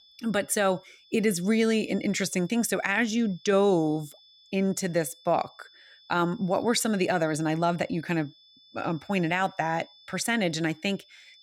but so it is really an interesting thing. So as you dove into this book, um, what were some of the others? And I love that you kind of uh, pointed out that. Percentage. And I think